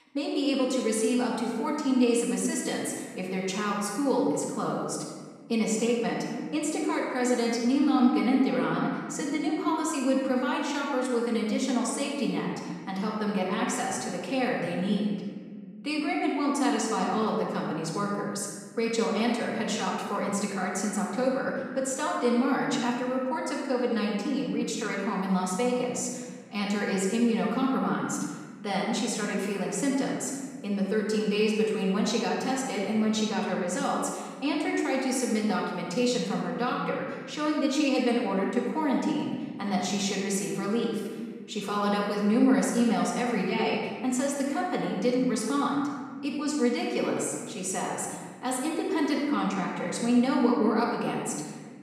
may be able to receive up to 14 days of assistance if their child's school is closed. In a statement, Instacart President Nilam Ganentiran said the new policy would provide shoppers with an additional safety net and help them get access to the care they need. The agreement won't satisfy all of the company's workers. Rachel Anter had shopped for Instacart since October, but stopped in March after reports of COVID 19 reached her at home in Las Vegas. Anter is immunocompromised. Then she started feeling symptoms. In the 13 days between when she got tested and when she got her results, Anter tried to submit documentation from her doctor showing that she had been ordered to quarantine and that she should receive relief. She followed up with numerous emails every day and says the company didn't respond. It was ridiculous, she says. As independent contractors, we know what we're up against.